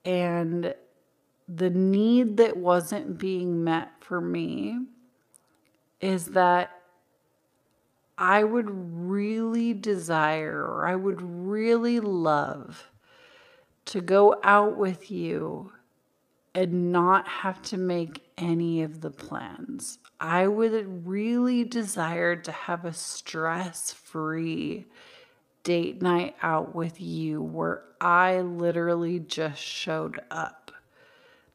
And the need that wasn't being met for me is that. I would really desire, or I would really love to go out with you and not have to make any of the plans. I would really desire to have a stress free date night out with you where I literally just showed up.